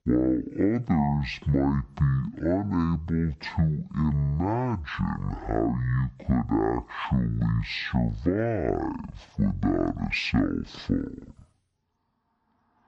while others might be unable to imagine how you could actually survive without a cell phone.